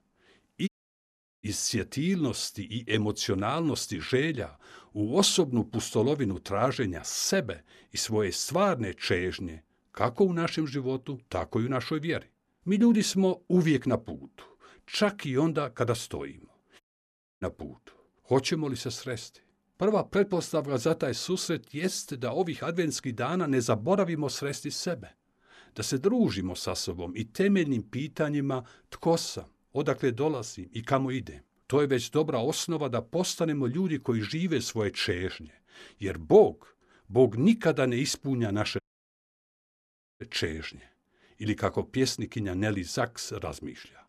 Iskorak iz svjetilnosti i emocionalnosti želja u osobnu pustolovinu traženja sebe i svoje stvarne čežnje, kako u našem životu, tako i u našoj vjeri. Mi ljudi smo uvijek na putu, čak i onda kada stojimo. na putu. Hoćemo li se sresti? Prva pretpostavka za taj susret jeste da ovih adventskih dana ne zaboravimo sresti sebe da se družimo sa sobom i temeljnim pitanjima tko sam, odakle dolazim i kamo idem. To je već dobra osnova da postanemo ljudi koji žive svoje čežnje. Jer Bog, Bog nikada ne ispunja naše naše čežnje. Ili kako pjesnikinja Nelly Zaks razmišlja.